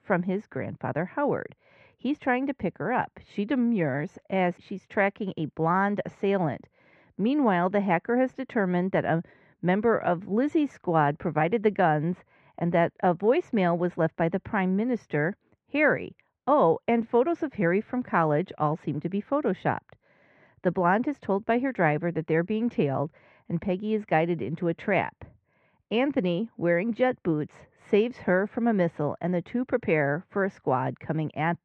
from his grandfather Howard. He's trying to pick her up. She demurs as she's tracking a blonde assailant. Meanwhile, the hacker has determined that a member of Lizzie's squad provided the guns and that a voicemail was left by the Prime Minister, Harry. Oh, and photos of Harry from college all seem to be photoshopped. The blonde is told by her driver that they're being tailed, and Peggy is guided into a trap. Anthony, wearing jet boots, saves her from a missile and the two prepare for a squad coming at